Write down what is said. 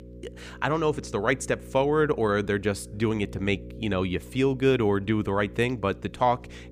don't know if it's the right step forward, or they're just doing it to make you know you feel good or do the right thing. But the talk